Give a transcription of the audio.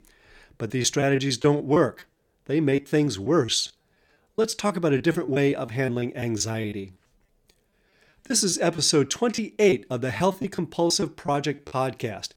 but these strategies don't work they make things worse let's talk about a different way of handling anxiety this is episode 28 of the Healthy Compulsive Project podcast,